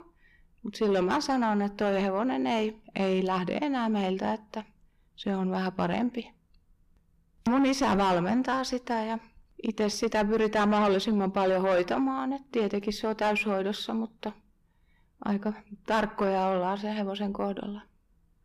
mutta silloin mä sanoin, että toi hevonen ei, ei lähde enää meiltä, että se on vähän parempi. Mun isä valmentaa sitä ja itse sitä pyritään mahdollisimman paljon hoitamaan. Tietenkin se on täyshoidossa, mutta aika tarkkoja ollaan se hevosen